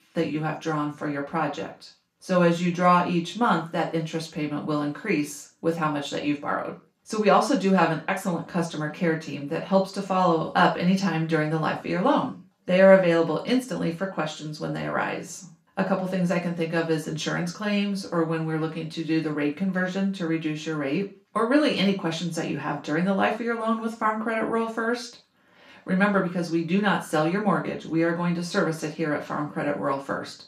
that you have drawn for your project so as you draw each month that interest payment will increase with how much that you've borrowed so we also do have an excellent customer care team that helps to follow up anytime during the life of your loan they are available instantly for questions when they arise a couple things i can think of is insurance claims or when we're looking to do the rate conversion to reduce your rate or really any questions that you have during the life of your loan with farm credit roll first Remember because we do not sell your mortgage, we are going to service it here at Farm Credit Rural First.